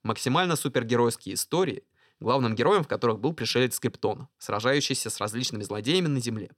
максимально супергеройские истории, главным героем в которых был пришелец Скриптон, сражающийся с различными злодеями на Земле.